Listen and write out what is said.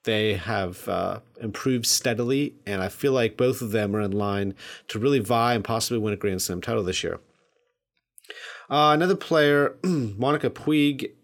they have uh, improved steadily. And I feel like both of them are in line to really vie and possibly win a Grand Slam title this year. Uh, another player monica puig